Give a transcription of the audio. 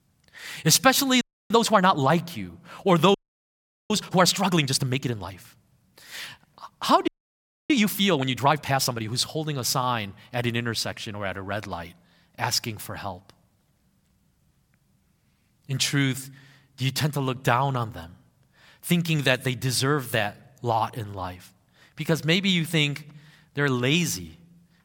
Especially those who are not like you or those who are struggling just to make it in life. How do you feel when you drive past somebody who's holding a sign at an intersection or at a red light asking for help? In truth, do you tend to look down on them, thinking that they deserve that lot in life? Because maybe you think they're lazy